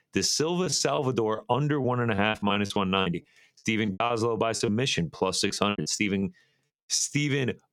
the silva salvador under 1.5 minus 190 stephen coslow by submission plus 600 stephen Steven